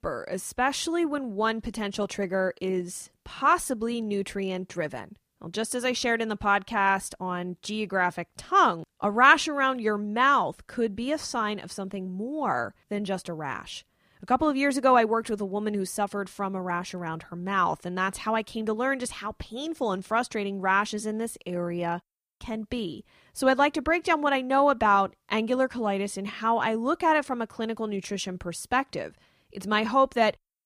especially when one potential trigger is possibly nutrient driven. Well, just as I shared in the podcast on geographic tongue, a rash around your mouth could be a sign of something more than just a rash. A couple of years ago, I worked with a woman who suffered from a rash around her mouth, and that's how I came to learn just how painful and frustrating rashes in this area can be. So, I'd like to break down what I know about angular colitis and how I look at it from a clinical nutrition perspective. It's my hope that.